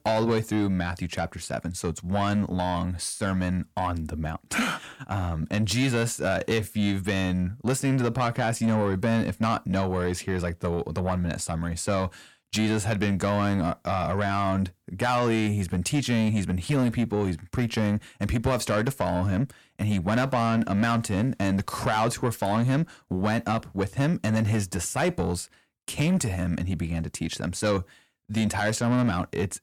all the way through Matthew chapter 7. So, it's one long sermon on the Mount. um, and, Jesus, uh, if you've been listening to the podcast, you know where we've been. If not, no worries. Here's like the the one minute summary. So, Jesus had been going uh, around Galilee. He's been teaching. He's been healing people. He's been preaching. And people have started to follow him. And he went up on a mountain. And the crowds who were following him went up with him. And then his disciples came to him and he began to teach them. So the entire Sermon on the Mount, it's,